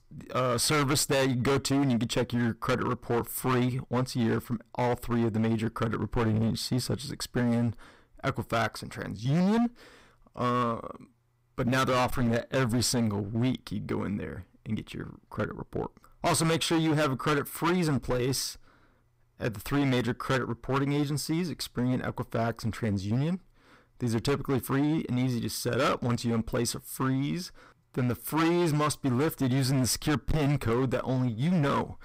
a service that you go to and you can check your credit report free once a year from all three of the major credit reporting agencies, such as experian, equifax, and transunion. Uh, but now they're offering that every single week you go in there. And get your credit report. Also, make sure you have a credit freeze in place at the three major credit reporting agencies Experian, Equifax, and TransUnion. These are typically free and easy to set up. Once you in place a freeze, then the freeze must be lifted using the secure PIN code that only you know